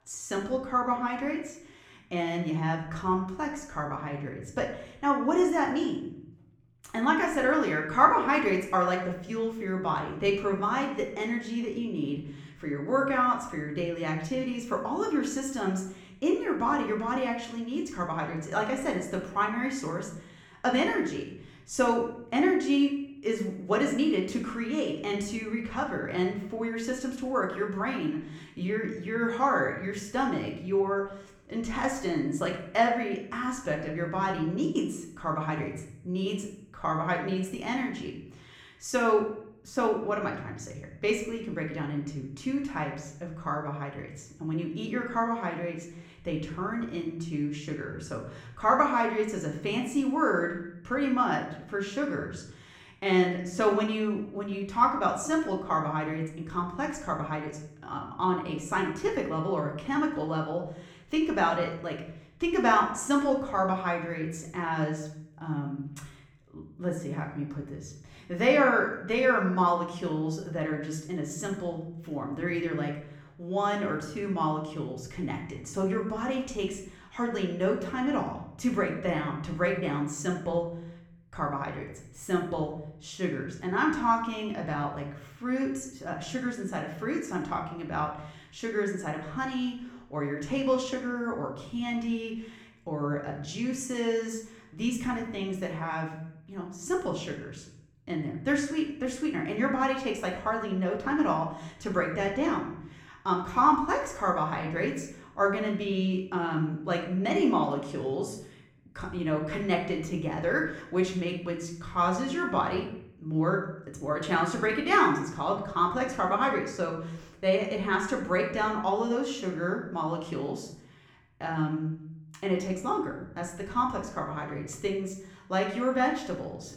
simple carbohydrates. And you have complex carbohydrates. But now, what does that mean? And like I said earlier, carbohydrates are like the fuel for your body. They provide the energy that you need for your workouts, for your daily activities, for all of your systems in your body. Your body actually needs carbohydrates. Like I said, it's the primary source of energy. So, energy is what is needed to create and to recover and for your systems to work. Your brain, your your heart, your stomach, your intestines, like every aspect of your body needs carbohydrates, needs carbohydrate, needs the energy. So so what am I trying to say here? Basically you can break it down into two types of carbohydrates. And when you eat your carbohydrates, they turn into sugar. So carbohydrates is a fancy word pretty much for sugars. And so when you when you talk about simple carbohydrates and complex carbohydrates um, on a scientific level or a chemical level, think about it like think about simple carbohydrates as um, let's see how can we put this they are they are molecules that are just in a simple form they're either like one or two molecules connected so your body takes hardly no time at all to break down to break down simple carbohydrates simple sugars and i'm talking about like fruit uh, sugars inside of fruits so i'm talking about sugars inside of honey or your table sugar or candy or uh, juices these kind of things that have you know simple sugars in there they're sweet they're sweetener and your body takes like hardly no time at all to break that down um, complex carbohydrates are going to be um, like many molecules you know, connected together, which make which causes your body more. It's more a challenge to break it down. So it's called complex carbohydrates. So they it has to break down all of those sugar molecules. Um and it takes longer. That's the complex carbohydrates. Things like your vegetables